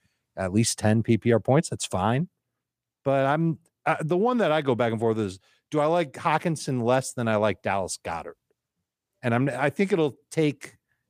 at least ten PPR points. That's fine. But I'm uh, the one that I go back and forth is do I like Hawkinson less than I like Dallas Goddard? And I'm I think it'll take